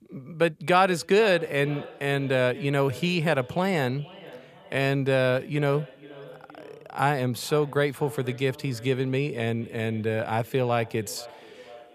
but god is good and and uh, you know he had a plan and uh, you know I, I am so grateful for the gift he's given me and and uh, i feel like it's